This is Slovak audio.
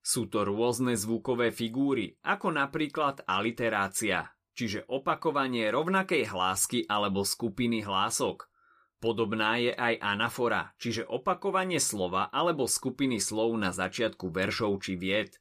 Sú to rôzne zvukové figúry, ako napríklad aliterácia, čiže opakovanie rovnakej hlásky alebo skupiny hlások. Podobná je aj anafora, čiže opakovanie slova alebo skupiny slov na začiatku veršov či viet.